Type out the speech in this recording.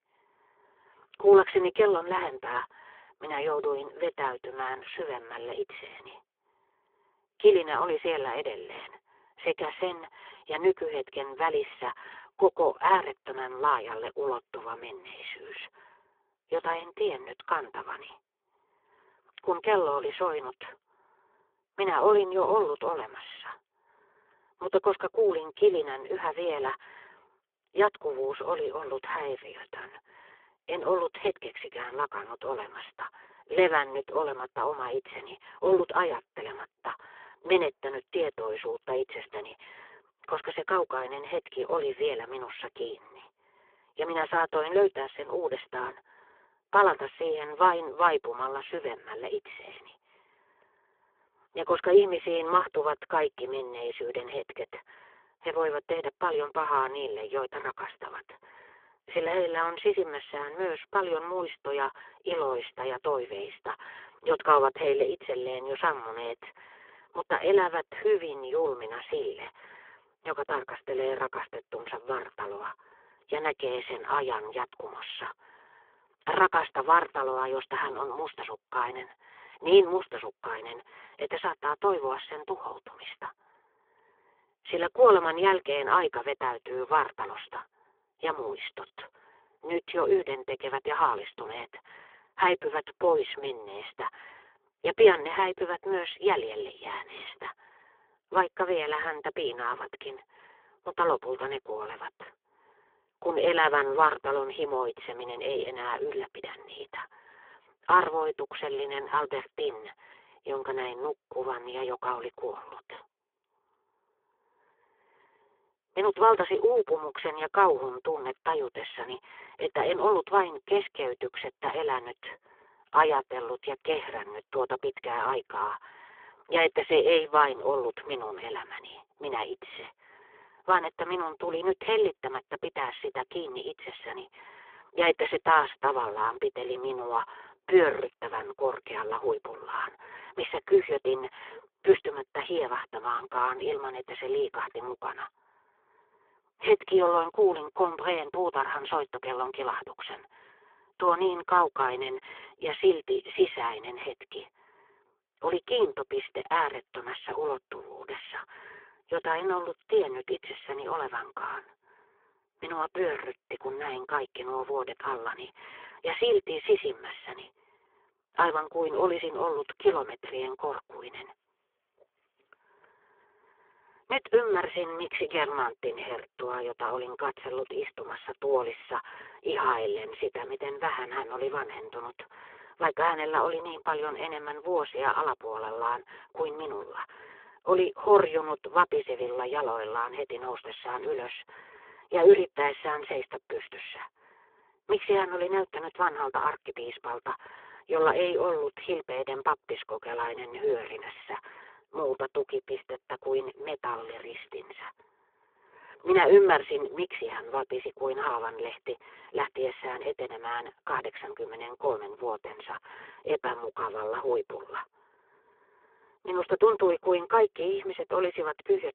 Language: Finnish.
Kuullakseni kellon lähempää, minä jouduin vetäytymään syvemmälle itseeni. Kilinä oli siellä edelleen, sekä sen ja nykyhetken välissä koko äärettömän laajalle ulottuva menneisyys, jota en tiennyt kantavani. Kun kello oli soinut, minä olin jo ollut olemassa. Mutta koska kuulin kilinän yhä vielä, jatkuvuus oli ollut häiriötön. En ollut hetkeksikään lakannut olemasta, levännyt olematta oma itseni, ollut ajattelematta, menettänyt tietoisuutta itsestäni, koska se kaukainen hetki oli vielä minussa kiinni. Ja minä saatoin löytää sen uudestaan, palata siihen vain vaipumalla syvemmälle itseeni. Ja koska ihmisiin mahtuvat kaikki menneisyyden hetket, he voivat tehdä paljon pahaa niille, joita rakastavat sillä heillä on sisimmässään myös paljon muistoja, iloista ja toiveista, jotka ovat heille itselleen jo sammuneet, mutta elävät hyvin julmina sille, joka tarkastelee rakastettunsa vartaloa ja näkee sen ajan jatkumossa. Rakasta vartaloa, josta hän on mustasukkainen, niin mustasukkainen, että saattaa toivoa sen tuhoutumista. Sillä kuoleman jälkeen aika vetäytyy vartalosta ja muistot, nyt jo yhdentekevät ja haalistuneet, häipyvät pois menneestä ja pian ne häipyvät myös jäljelle jääneestä, vaikka vielä häntä piinaavatkin, mutta lopulta ne kuolevat, kun elävän vartalon himoitseminen ei enää ylläpidä niitä. Arvoituksellinen Albertin, jonka näin nukkuvan ja joka oli kuollut. Minut valtasi uupumuksen ja kauhun tunne tajutessani, että en ollut vain keskeytyksettä elänyt, ajatellut ja kehrännyt tuota pitkää aikaa, ja että se ei vain ollut minun elämäni, minä itse, vaan että minun tuli nyt hellittämättä pitää sitä kiinni itsessäni, ja että se taas tavallaan piteli minua pyörryttävän korkealla huipullaan, missä kyhötin pystymättä hievahtamaankaan ilman, että se liikahti mukana. Hetki, jolloin kuulin kompreen puutarhan soittokellon kilahduksen. Tuo niin kaukainen ja silti sisäinen hetki. Oli kiintopiste äärettömässä ulottuvuudessa, jota en ollut tiennyt itsessäni olevankaan. Minua pyörrytti, kun näin kaikki nuo vuodet allani, ja silti sisimmässäni, aivan kuin olisin ollut kilometrien korkuinen. Nyt ymmärsin, miksi Germantin herttua, jota olin katsellut istumassa tuolissa, ihaillen sitä, miten vähän hän oli vanhentunut, vaikka hänellä oli niin paljon enemmän vuosia alapuolellaan kuin minulla. Oli horjunut vapisevilla jaloillaan heti noustessaan ylös ja yrittäessään seistä pystyssä. Miksi hän oli näyttänyt vanhalta arkkipiispalta, jolla ei ollut hilpeiden pappiskokelainen hyörinässä, Muuta tukipistettä kuin metalliristinsä. Minä ymmärsin, miksi hän vapisi kuin haavanlehti lähtiessään etenemään 83-vuotensa epämukavalla huipulla. Minusta tuntui, kuin kaikki ihmiset olisivat